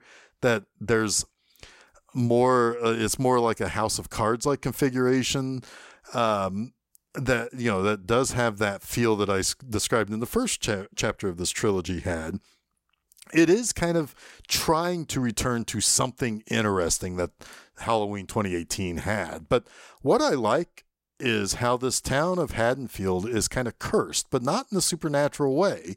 that there's more uh, it's more like a house of cards like configuration um, that you know that does have that feel that i described in the first cha- chapter of this trilogy had it is kind of trying to return to something interesting that Halloween 2018 had. But what I like is how this town of Haddonfield is kind of cursed, but not in a supernatural way.